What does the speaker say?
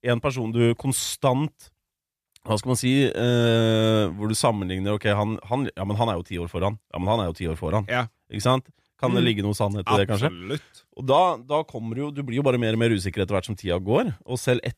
en person du konstant Hva skal man si eh, Hvor du sammenligner Ok, han er jo ti år foran. Ja, men han er jo ti år foran. Kan det ligge noe sånt etter mm. det? kanskje Absolutt. Og da, da du, du blir jo bare mer og mer usikker etter hvert som tida går. Og selv